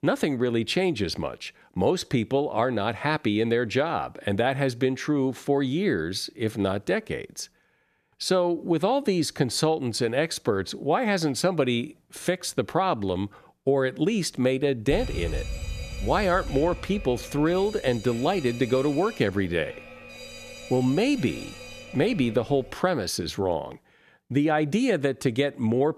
nothing really changes much. Most people are not happy in their job, and that has been true for years, if not decades. So, with all these consultants and experts, why hasn't somebody fixed the problem or at least made a dent in it? Why aren't more people thrilled and delighted to go to work every day? Well, maybe, maybe the whole premise is wrong. The idea that to get more